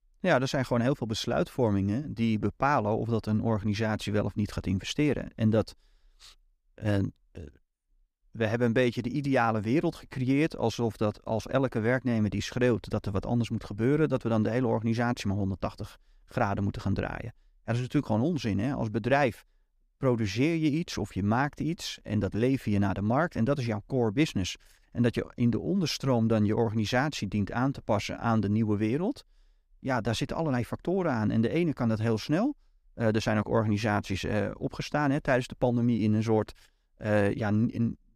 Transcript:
Ja, er zijn gewoon heel veel besluitvormingen die bepalen... of dat een organisatie wel of niet gaat investeren. En dat... Eh, we hebben een beetje de ideale wereld gecreëerd. Alsof dat als elke werknemer die schreeuwt dat er wat anders moet gebeuren. Dat we dan de hele organisatie maar 180 graden moeten gaan draaien. En dat is natuurlijk gewoon onzin. Hè? Als bedrijf produceer je iets of je maakt iets. En dat lever je naar de markt. En dat is jouw core business. En dat je in de onderstroom dan je organisatie dient aan te passen aan de nieuwe wereld. Ja, daar zitten allerlei factoren aan. En de ene kan dat heel snel. Uh, er zijn ook organisaties uh, opgestaan hè, tijdens de pandemie. in een soort. Uh, ja, in,